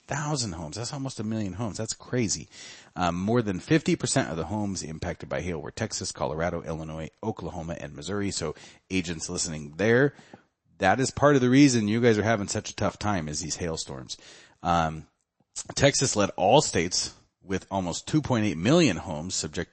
thousand homes. That's almost a million homes. That's crazy. Um, more than fifty percent of the homes impacted by hail were Texas, Colorado, Illinois, Oklahoma, and Missouri. So agents listening there, that is part of the reason you guys are having such a tough time is these hail storms. Um, Texas led all states with almost two point eight million homes